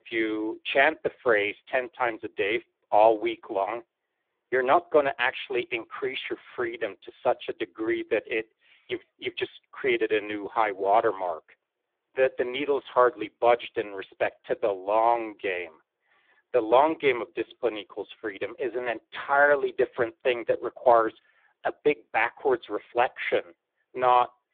you chant the phrase 10 times a day all week long, you're not gonna actually increase your freedom to such a degree that it you've you've just created a new high water mark. That the needle's hardly budged in respect to the long game. The long game of discipline equals freedom is an entirely different thing that requires a big backwards reflection, not